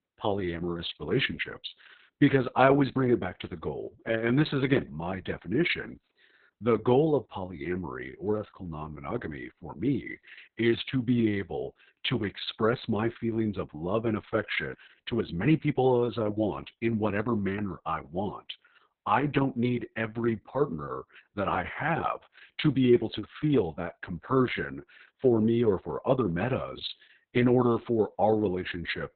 polyamorous relationships because I always bring it back to the goal. And this is again my definition the goal of polyamory or ethical non monogamy for me is to be able to express my feelings of love and affection to as many people as I want in whatever manner I want. I don't need every partner that I have to be able to feel that compersion for me or for other metas in order for our relationship